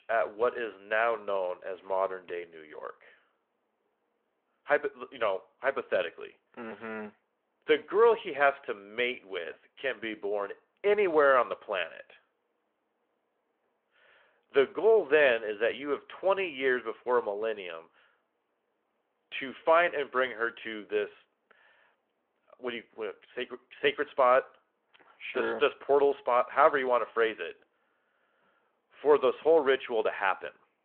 at what is now known as modern-day new york Hypo- you know hypothetically mm-hmm. the girl he has to mate with can be born anywhere on the planet the goal then is that you have 20 years before a millennium to find and bring her to this what do you sacred sacred spot, sure. this this portal spot, however you want to phrase it, for this whole ritual to happen.